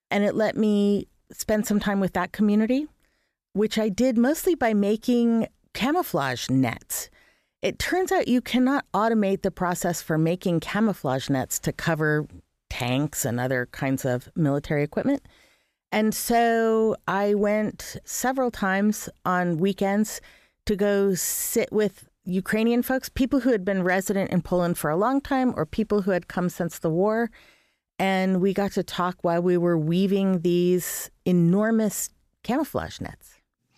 And it let me spend some time with that community, which I did mostly by making camouflage nets. It turns out you cannot automate the process for making camouflage nets to cover tanks and other kinds of military equipment. And so I went several times on weekends to go sit with Ukrainian folks, people who had been resident in Poland for a long time or people who had come since the war. And we got to talk while we were weaving these enormous camouflage nets.